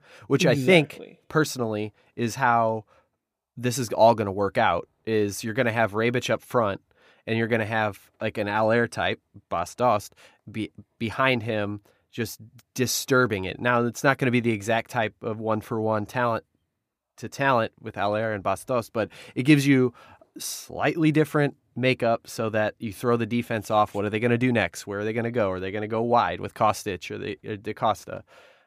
which exactly. i think personally is how this is all going to work out is you're going to have Rabich up front and you're going to have like an alair type bastos be, behind him just disturbing it now it's not going to be the exact type of one for one talent to talent with alair and bastos but it gives you slightly different Make up so that you throw the defense off. What are they going to do next? Where are they going to go? Are they going to go wide with Kostic or the De Costa? Uh,